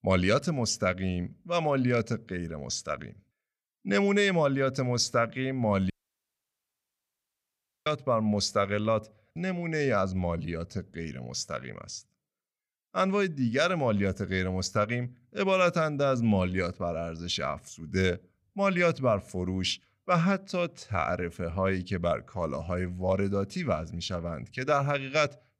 مالیات مستقیم و مالیات غیر مستقیم. نمونه مالیات مستقیم مالیات مالیات بر مستقلات نمونه ای از مالیات غیر مستقیم است. انواع دیگر مالیات غیر مستقیم عبارتند از مالیات بر ارزش افزوده، مالیات بر فروش، و حتی تعرفه هایی که بر کالاهای وارداتی وضع می شوند که در حقیقت